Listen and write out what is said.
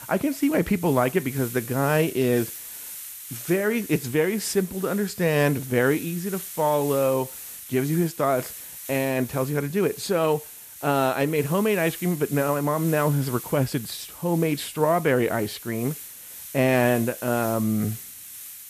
I can see why people like it because the guy is very it's very simple to understand, very easy to follow, gives you his thoughts and tells you how to do it. So uh, I made homemade ice cream, but now my mom now has requested homemade strawberry ice cream, and um,